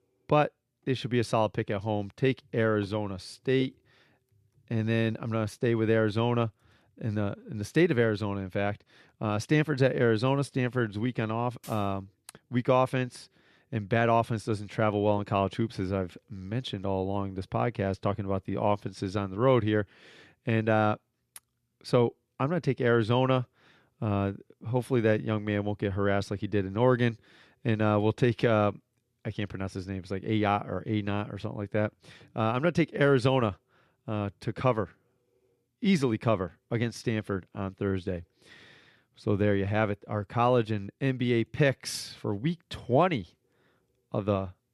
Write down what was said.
but they should be a solid pick at home. Take Arizona State, and then I'm going to stay with Arizona in the in the state of Arizona. In fact, uh, Stanford's at Arizona. Stanford's weak on off, uh, weak offense, and bad offense doesn't travel well in college hoops, as I've mentioned all along this podcast, talking about the offenses on the road here. And uh, so I'm going to take Arizona. Uh, hopefully, that young man won't get harassed like he did in Oregon, and uh, we'll take. Uh, I can't pronounce his name. It's like a or a or something like that. Uh, I'm going to take Arizona uh, to cover, easily cover against Stanford on Thursday. So there you have it. Our college and NBA picks for week 20 of the,